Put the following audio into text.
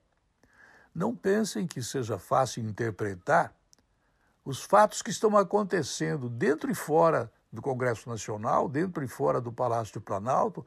Não pensem que seja fácil interpretar os fatos que estão acontecendo dentro e fora do Congresso Nacional, dentro e fora do Palácio do Planalto,